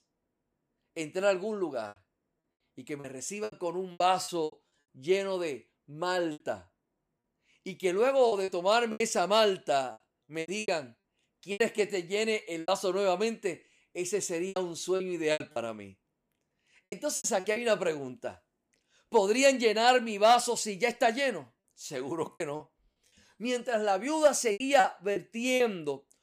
entrar a algún lugar y que me reciban con un vaso lleno de malta. Y que luego de tomarme esa malta me digan, ¿quieres que te llene el vaso nuevamente? Ese sería un sueño ideal para mí. Entonces aquí hay una pregunta. ¿Podrían llenar mi vaso si ya está lleno? Seguro que no. Mientras la viuda seguía vertiendo,